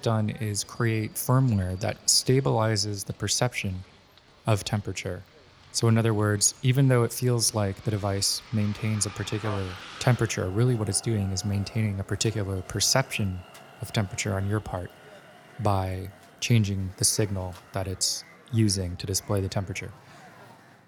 done is create firmware that stabilizes the perception of temperature. So, in other words, even though it feels like the device maintains a particular temperature, really what it's doing is maintaining a particular perception of temperature on your part by changing the signal that it's using to display the temperature.